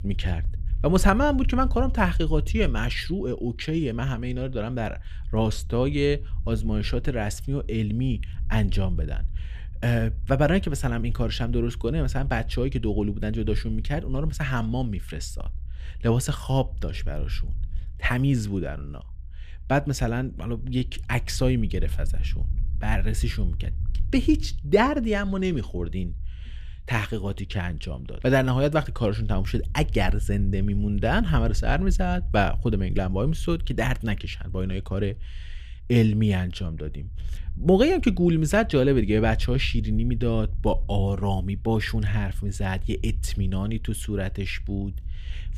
میکرد و مصمم بود که من کارم تحقیقاتی مشروع اوکیه من همه اینا رو دارم در راستای آزمایشات رسمی و علمی انجام بدن و برای که مثلا این کارش هم درست کنه مثلا بچههایی که دو قلو بودن جداشون میکرد اونا رو مثلا حمام میفرستاد لباس خواب داشت براشون تمیز بودن اونا بعد مثلا یک اکسایی میگرفت ازشون بررسیشون میکرد به هیچ دردی هم نمیخورد نمیخوردین تحقیقاتی که انجام داد و در نهایت وقتی کارشون تموم شد اگر زنده میموندن همه رو سر میزد و خود منگلن میشد که درد نکشن با اینا کار علمی انجام دادیم موقعی هم که گول میزد جالبه دیگه بچه ها شیرینی میداد با آرامی باشون حرف میزد یه اطمینانی تو صورتش بود